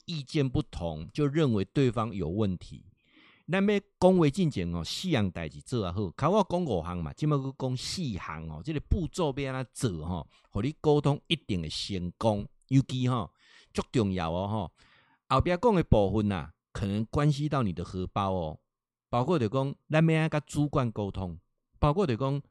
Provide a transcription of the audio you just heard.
意见不同就认为对方有问题。咱要讲话真前吼，四样代志做较好。看我讲五行嘛，即麦去讲四行吼，即、哦這个步骤要安尼做吼，互、哦、你沟通一定会成功，尤其吼最、哦、重要哦哈、哦。后壁讲的部分呐、啊，可能关系到你的荷包哦，包括着讲咱咩啊个主管沟通，包括着讲